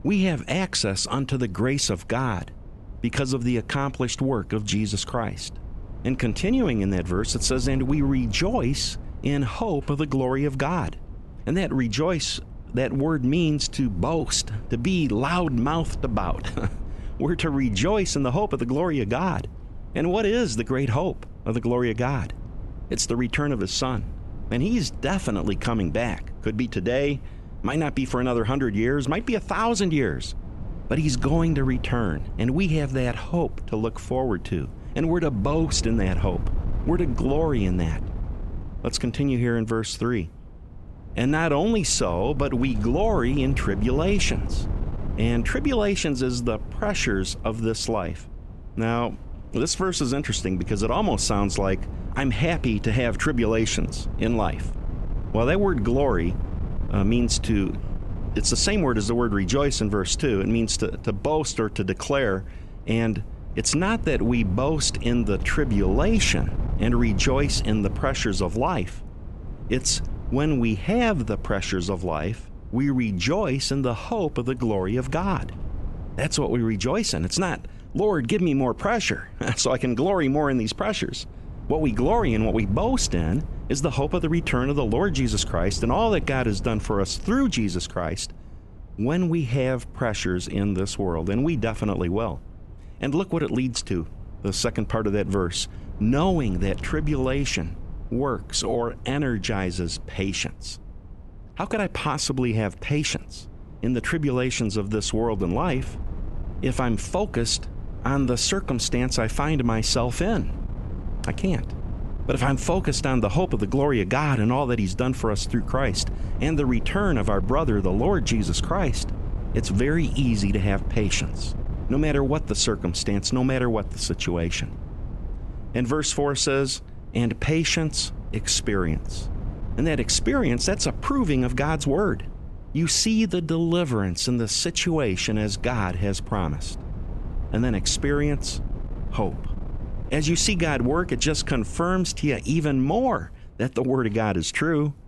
We have access unto the grace of God because of the accomplished work of Jesus Christ. And continuing in that verse, it says, "And we rejoice in hope of the glory of God. And that rejoice, that word means to boast, to be loud-mouthed about. We're to rejoice in the hope of the glory of God. And what is the great hope of the glory of God? It's the return of his Son. And he's definitely coming back. Could be today, might not be for another hundred years, might be a thousand years, but he's going to return. And we have that hope to look forward to. And we're to boast in that hope. We're to glory in that. Let's continue here in verse 3. And not only so, but we glory in tribulations. And tribulations is the pressures of this life. Now, this verse is interesting because it almost sounds like I'm happy to have tribulations in life. Well, that word glory uh, means to, it's the same word as the word rejoice in verse 2. It means to, to boast or to declare. And it's not that we boast in the tribulation and rejoice in the pressures of life. It's when we have the pressures of life, we rejoice in the hope of the glory of God. That's what we rejoice in. It's not. Lord, give me more pressure so I can glory more in these pressures. What we glory in, what we boast in, is the hope of the return of the Lord Jesus Christ and all that God has done for us through Jesus Christ when we have pressures in this world, and we definitely will. And look what it leads to the second part of that verse knowing that tribulation works or energizes patience. How could I possibly have patience in the tribulations of this world and life if I'm focused? On the circumstance I find myself in, I can't. But if I'm focused on the hope of the glory of God and all that He's done for us through Christ and the return of our brother, the Lord Jesus Christ, it's very easy to have patience, no matter what the circumstance, no matter what the situation. And verse 4 says, and patience, experience. And that experience, that's a proving of God's word. You see the deliverance in the situation as God has promised. And then experience hope. As you see God work, it just confirms to you even more that the Word of God is true.